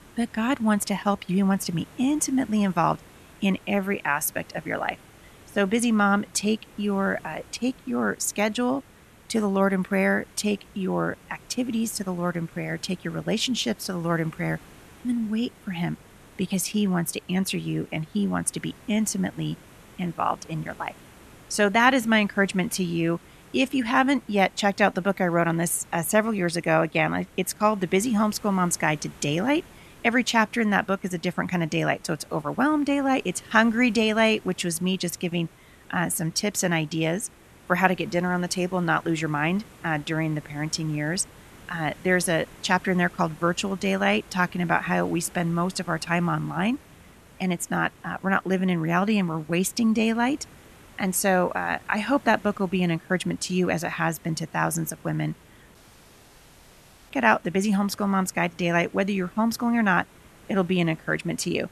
but God wants to help you. He wants to be intimately involved in every aspect of your life. So busy mom, take your uh, take your schedule to the Lord in prayer, take your activities to the Lord in Prayer, take your relationships to the Lord in prayer and then wait for him because he wants to answer you and he wants to be intimately involved in your life. So that is my encouragement to you. If you haven't yet checked out the book I wrote on this uh, several years ago, again, it's called The Busy Homeschool Mom's Guide to Daylight. Every chapter in that book is a different kind of daylight. So it's Overwhelmed Daylight. It's Hungry Daylight, which was me just giving uh, some tips and ideas for how to get dinner on the table and not lose your mind uh, during the parenting years. Uh, there's a chapter in there called Virtual Daylight, talking about how we spend most of our time online, and it's not—we're uh, not living in reality, and we're wasting daylight. And so, uh, I hope that book will be an encouragement to you as it has been to thousands of women check it out, The Busy Homeschool Mom's Guide to Daylight. Whether you're homeschooling or not, it'll be an encouragement to you.